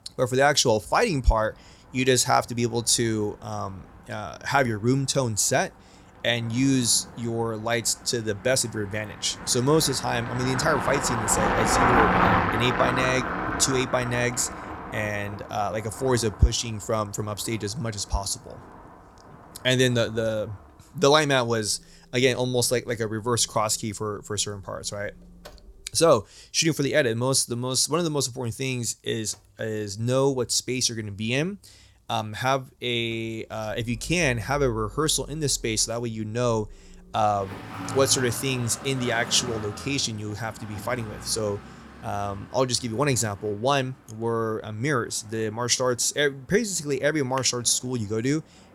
But for the actual fighting part, you just have to be able to um uh, have your room tone set, and use your lights to the best of your advantage. So most of the time, I mean, the entire fight scene is like it's either an eight by neg, two eight by negs and uh, like a force of pushing from from upstage as much as possible and then the the the line mat was again almost like like a reverse cross key for for certain parts right so shooting for the edit most the most one of the most important things is is know what space you're gonna be in um have a uh if you can have a rehearsal in the space so that way you know um what sort of things in the actual location you have to be fighting with so um, I'll just give you one example. One were uh, mirrors. The martial arts, basically, every martial arts school you go to